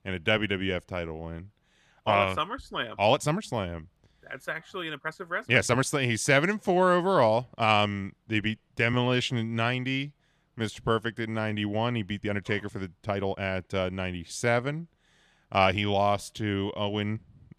and a WWF title win. Uh, all at Summerslam. All at SummerSlam. That's actually an impressive resume. Yeah, SummerSlam he's seven and four overall. Um they beat Demolition at ninety, Mr. Perfect at ninety one, he beat the Undertaker for the title at uh, ninety seven. Uh he lost to Owen.